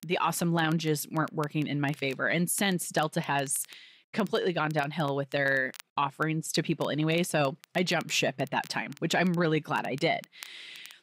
the awesome lounges weren't working in my favor. And since Delta has completely gone downhill with their Offerings to people anyway. So I jumped ship at that time, which I'm really glad I did.